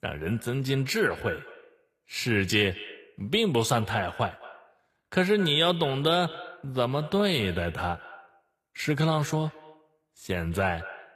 让人增进智慧，世界并不算太坏，可是你要懂得。怎么对待他？屎壳郎说：“现在